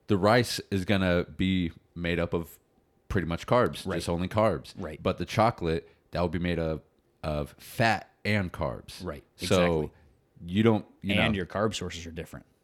the rice is gonna be made up of pretty much carbs. Right. Just only carbs. Right. But the chocolate, that will be made up of, of fat and carbs. Right. Exactly. So you don't you And know, your carb sources are different.